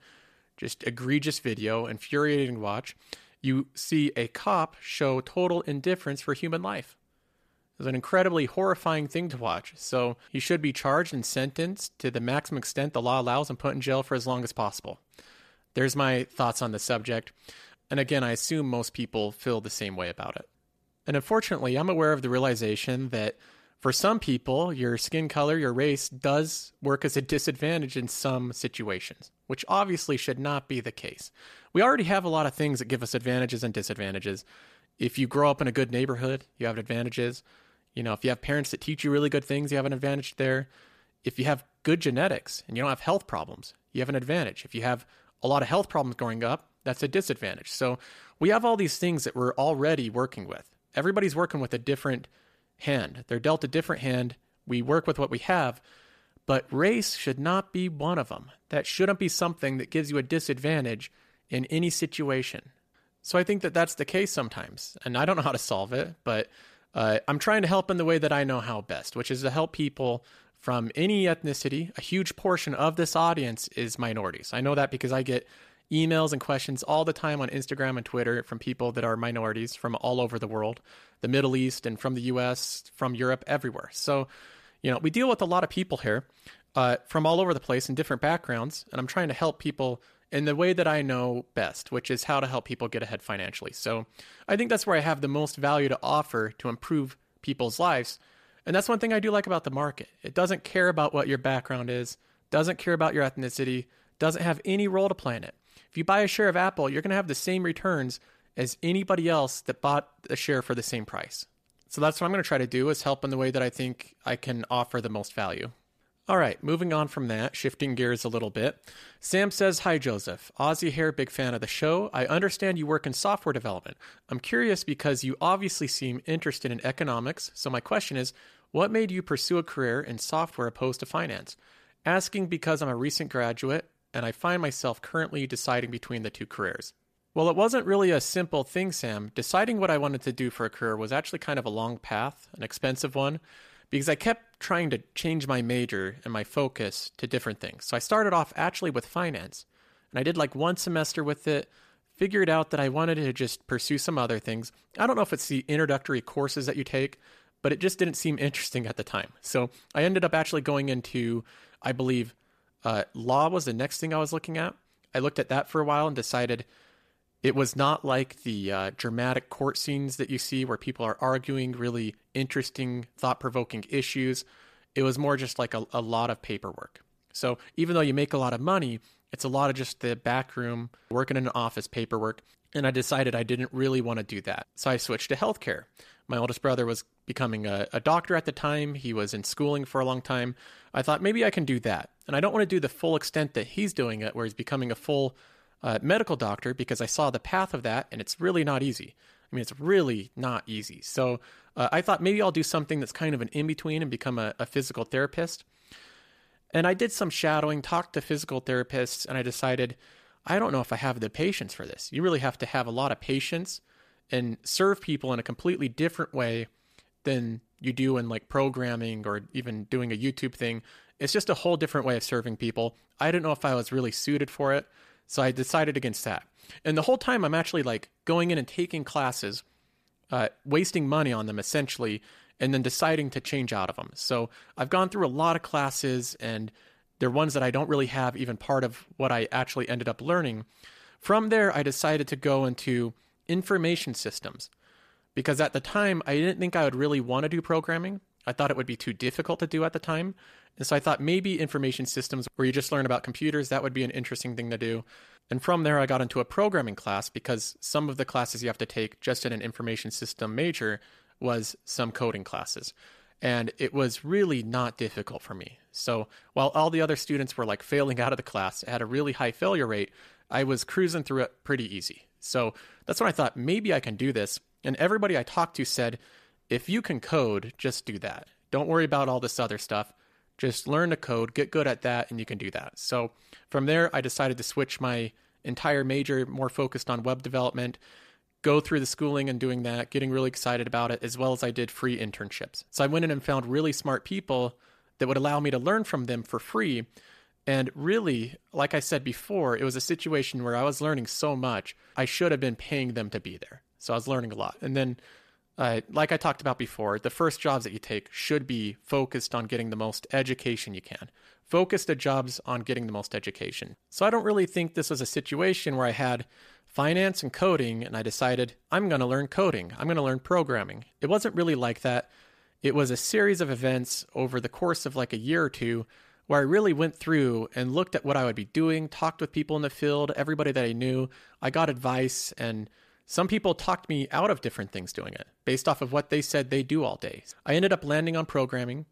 just egregious video, infuriating to watch. You see a cop show total indifference for human life. It was an incredibly horrifying thing to watch. So he should be charged and sentenced to the maximum extent the law allows and put in jail for as long as possible. There's my thoughts on the subject. And again, I assume most people feel the same way about it. And unfortunately, I'm aware of the realization that for some people, your skin color, your race does work as a disadvantage in some situations, which obviously should not be the case. We already have a lot of things that give us advantages and disadvantages. If you grow up in a good neighborhood, you have advantages. You know, if you have parents that teach you really good things, you have an advantage there. If you have good genetics and you don't have health problems, you have an advantage. If you have a lot of health problems growing up, that's a disadvantage. So, we have all these things that we're already working with. Everybody's working with a different hand. They're dealt a different hand. We work with what we have, but race should not be one of them. That shouldn't be something that gives you a disadvantage in any situation. So, I think that that's the case sometimes. And I don't know how to solve it, but uh, I'm trying to help in the way that I know how best, which is to help people from any ethnicity. A huge portion of this audience is minorities. I know that because I get. Emails and questions all the time on Instagram and Twitter from people that are minorities from all over the world, the Middle East and from the US, from Europe, everywhere. So, you know, we deal with a lot of people here uh, from all over the place and different backgrounds. And I'm trying to help people in the way that I know best, which is how to help people get ahead financially. So I think that's where I have the most value to offer to improve people's lives. And that's one thing I do like about the market it doesn't care about what your background is, doesn't care about your ethnicity, doesn't have any role to play in it. If you buy a share of Apple, you're going to have the same returns as anybody else that bought a share for the same price. So that's what I'm going to try to do, is help in the way that I think I can offer the most value. All right, moving on from that, shifting gears a little bit. Sam says, Hi, Joseph. Aussie hair, big fan of the show. I understand you work in software development. I'm curious because you obviously seem interested in economics. So my question is, what made you pursue a career in software opposed to finance? Asking because I'm a recent graduate. And I find myself currently deciding between the two careers. Well, it wasn't really a simple thing, Sam. Deciding what I wanted to do for a career was actually kind of a long path, an expensive one, because I kept trying to change my major and my focus to different things. So I started off actually with finance, and I did like one semester with it, figured out that I wanted to just pursue some other things. I don't know if it's the introductory courses that you take, but it just didn't seem interesting at the time. So I ended up actually going into, I believe, uh, law was the next thing I was looking at. I looked at that for a while and decided it was not like the uh, dramatic court scenes that you see where people are arguing really interesting, thought provoking issues. It was more just like a, a lot of paperwork. So even though you make a lot of money, it's a lot of just the backroom working in an office paperwork. And I decided I didn't really want to do that. So I switched to healthcare. My oldest brother was becoming a, a doctor at the time. He was in schooling for a long time. I thought maybe I can do that. And I don't want to do the full extent that he's doing it, where he's becoming a full uh, medical doctor, because I saw the path of that and it's really not easy. I mean, it's really not easy. So uh, I thought maybe I'll do something that's kind of an in between and become a, a physical therapist. And I did some shadowing, talked to physical therapists, and I decided. I don't know if I have the patience for this. You really have to have a lot of patience and serve people in a completely different way than you do in like programming or even doing a YouTube thing. It's just a whole different way of serving people. I didn't know if I was really suited for it. So I decided against that. And the whole time I'm actually like going in and taking classes, uh, wasting money on them essentially, and then deciding to change out of them. So I've gone through a lot of classes and they're ones that i don't really have even part of what i actually ended up learning from there i decided to go into information systems because at the time i didn't think i would really want to do programming i thought it would be too difficult to do at the time and so i thought maybe information systems where you just learn about computers that would be an interesting thing to do and from there i got into a programming class because some of the classes you have to take just in an information system major was some coding classes and it was really not difficult for me so while all the other students were like failing out of the class had a really high failure rate i was cruising through it pretty easy so that's when i thought maybe i can do this and everybody i talked to said if you can code just do that don't worry about all this other stuff just learn to code get good at that and you can do that so from there i decided to switch my entire major more focused on web development go through the schooling and doing that getting really excited about it as well as i did free internships so i went in and found really smart people that would allow me to learn from them for free. And really, like I said before, it was a situation where I was learning so much, I should have been paying them to be there. So I was learning a lot. And then, uh, like I talked about before, the first jobs that you take should be focused on getting the most education you can. Focus the jobs on getting the most education. So I don't really think this was a situation where I had finance and coding, and I decided, I'm gonna learn coding, I'm gonna learn programming. It wasn't really like that. It was a series of events over the course of like a year or two where I really went through and looked at what I would be doing, talked with people in the field, everybody that I knew. I got advice, and some people talked me out of different things doing it based off of what they said they do all day. I ended up landing on programming.